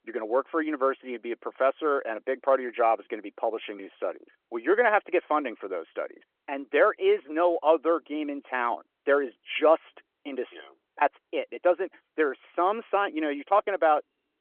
You're going to work for a university and be a professor, and a big part of your job is going to be publishing new studies. Well, you're going to have to get funding for those studies, and there is no other game in town. There is just industry. Yeah. That's it. It doesn't. there's some sign. You know, you're talking about.